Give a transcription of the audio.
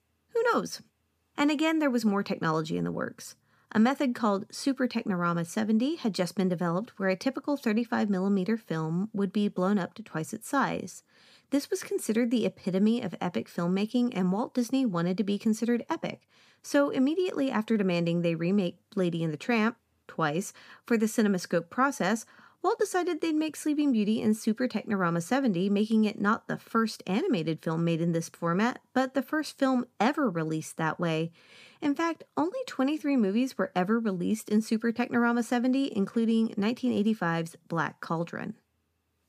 Who knows? And again, there was more technology in the works. A method called Super Technorama 70 had just been developed where a typical 35mm film would be blown up to twice its size. This was considered the epitome of epic filmmaking, and Walt Disney wanted to be considered epic. So, immediately after demanding they remake Lady in the Tramp twice for the CinemaScope process, walt decided they'd make sleeping beauty in super technorama 70 making it not the first animated film made in this format but the first film ever released that way in fact only 23 movies were ever released in super technorama 70 including 1985's black cauldron